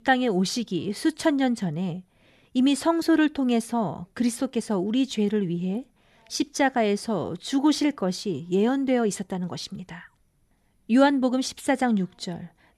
오시기 수천 년 전에 이미 성소를 통해서 그리스도께서 우리 죄를 위해 십자가에서 죽으실 것이 예언되어 있었다는 것입니다. 유한복음 14장 6절